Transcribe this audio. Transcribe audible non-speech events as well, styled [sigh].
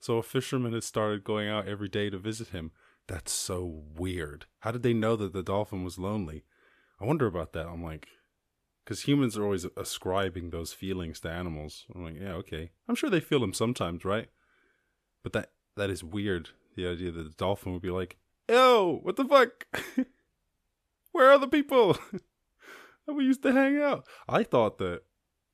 So a fisherman has started going out every day to visit him. That's so weird. How did they know that the dolphin was lonely? I wonder about that. I'm like humans are always ascribing those feelings to animals. I'm like, yeah, okay. I'm sure they feel them sometimes, right? But that that is weird. The idea that the dolphin would be like, Oh, what the fuck? [laughs] where are the people that [laughs] we used to hang out?" I thought that.